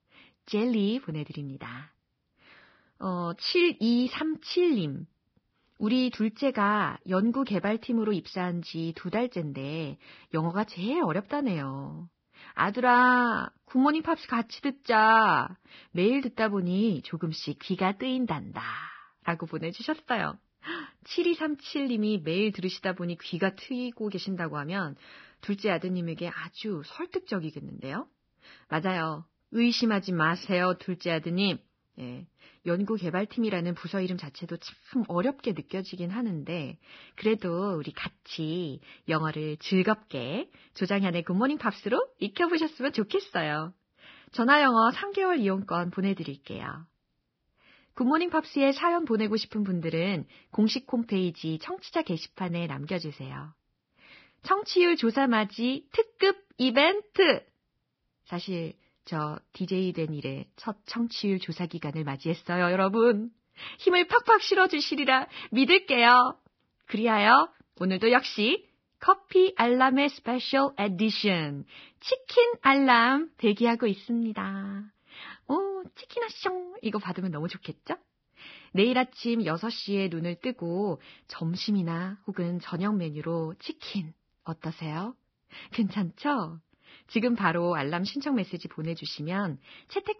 젤리 보내드립니다. 어 7237님, 우리 둘째가 연구개발팀으로 입사한 지두 달째인데 영어가 제일 어렵다네요. 아들아, 굿모닝 팝스 같이 듣자. 매일 듣다 보니 조금씩 귀가 뜨인단다. 라고 보내주셨어요. 7237님이 매일 들으시다 보니 귀가 트이고 계신다고 하면 둘째 아드님에게 아주 설득적이겠는데요? 맞아요. 의심하지 마세요, 둘째 아드님. 예. 연구 개발팀이라는 부서 이름 자체도 참 어렵게 느껴지긴 하는데, 그래도 우리 같이 영어를 즐겁게 조장현의 굿모닝팝스로 익혀보셨으면 좋겠어요. 전화영어 3개월 이용권 보내드릴게요. 굿모닝팝스에 사연 보내고 싶은 분들은 공식 홈페이지 청취자 게시판에 남겨주세요. 청취율 조사 맞이 특급 이벤트! 사실, 저 DJ 된일래첫 청취율 조사 기간을 맞이했어요, 여러분. 힘을 팍팍 실어주시리라 믿을게요. 그리하여 오늘도 역시 커피 알람의 스페셜 에디션. 치킨 알람 대기하고 있습니다. 오, 치킨 아슝. 이거 받으면 너무 좋겠죠? 내일 아침 6시에 눈을 뜨고 점심이나 혹은 저녁 메뉴로 치킨 어떠세요? 괜찮죠? 지금 바로 알람 신청 메시지 보내주시면